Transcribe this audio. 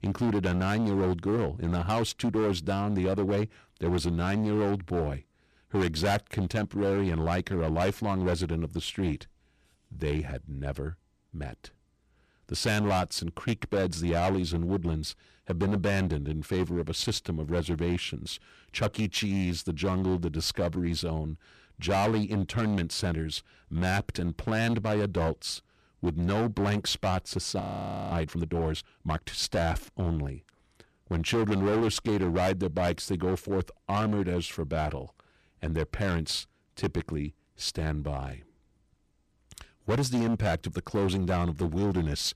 included a nine year old girl. In the house two doors down the other way, there was a nine year old boy, her exact contemporary and like her a lifelong resident of the street. They had never met. The sandlots and creek beds, the alleys and woodlands have been abandoned in favor of a system of reservations Chuck E. Cheese, the jungle, the discovery zone, jolly internment centers mapped and planned by adults. With no blank spots aside from the doors marked staff only. When children roller skate or ride their bikes, they go forth armored as for battle, and their parents typically stand by. What is the impact of the closing down of the wilderness